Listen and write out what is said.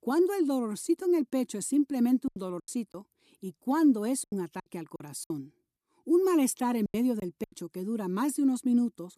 cuándo el dolorcito en el pecho es simplemente un dolorcito y cuándo es un ataque al corazón. Un malestar en medio del pecho que dura más de unos minutos